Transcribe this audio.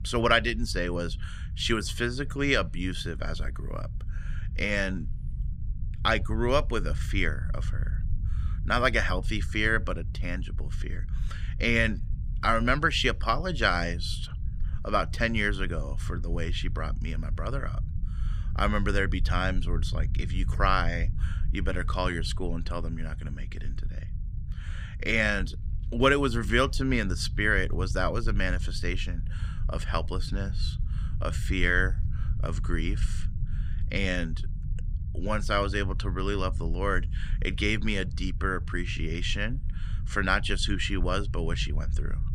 so what I didn't say was, she was physically abusive as I grew up, and I grew up with a fear of her, not like a healthy fear, but a tangible fear. And I remember she apologized about ten years ago for the way she brought me and my brother up. I remember there'd be times where it's like, if you cry, you better call your school and tell them you're not gonna make it in today. And what it was revealed to me in the spirit was that was a manifestation of helplessness, of fear, of grief. And once I was able to really love the Lord, it gave me a deeper appreciation for not just who she was, but what she went through.